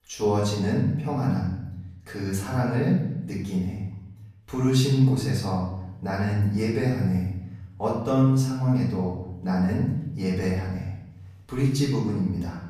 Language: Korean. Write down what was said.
주어지는 평안함 그 사랑을 느끼네. 부르신 곳에서 나는 예배하네. 어떤 상황에도 나는 예배하네. 브릿지 부분입니다.